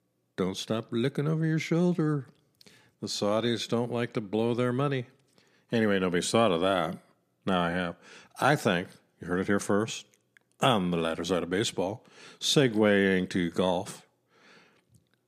Don't stop looking over your shoulder. The Saudis don't like to blow their money. Anyway, nobody thought of that. Now I have. I think you heard it here first. I'm the latter side of baseball, segueing to golf.